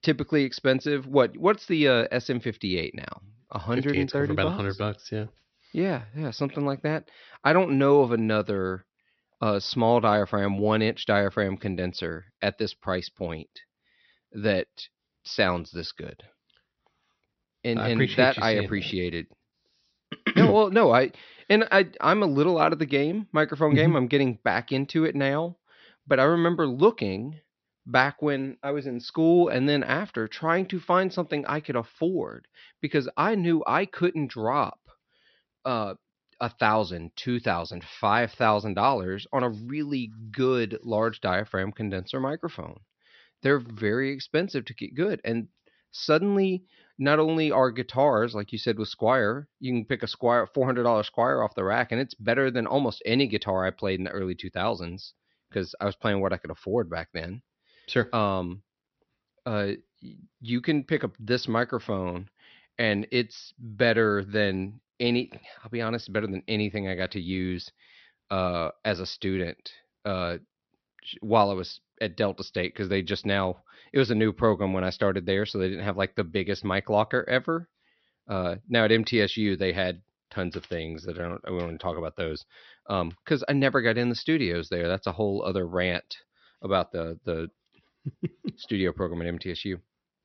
typically expensive what what's the uh, SM58 now 130 for about 100 bucks. bucks yeah yeah yeah something like that i don't know of another uh small diaphragm 1 inch diaphragm condenser at this price point that sounds this good and that i appreciate it no well no i and i i'm a little out of the game microphone mm-hmm. game i'm getting back into it now but I remember looking back when I was in school and then after trying to find something I could afford because I knew I couldn't drop a uh, thousand, two thousand, five thousand dollars on a really good large diaphragm condenser microphone. They're very expensive to get good. And suddenly, not only are guitars, like you said, with Squire, you can pick a Squire, $400 Squire off the rack, and it's better than almost any guitar I played in the early 2000s. Because I was playing what I could afford back then. Sure. Um. Uh. You can pick up this microphone, and it's better than any. I'll be honest, better than anything I got to use. Uh, as a student. Uh, while I was at Delta State, because they just now it was a new program when I started there, so they didn't have like the biggest mic locker ever. Uh, now at MTSU they had tons of things that I don't, I don't want to talk about those. Um, Cause I never got in the studios there. That's a whole other rant about the, the studio program at MTSU.